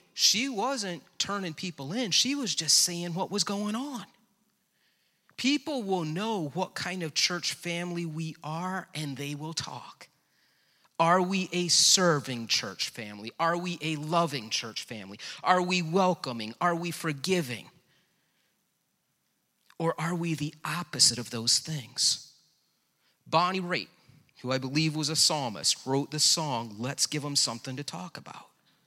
She wasn't turning people in. She was just saying what was going on. People will know what kind of church family we are, and they will talk. Are we a serving church family? Are we a loving church family? Are we welcoming? Are we forgiving? Or are we the opposite of those things? Bonnie Raitt, who I believe was a psalmist, wrote the song "Let's Give Them Something to Talk About."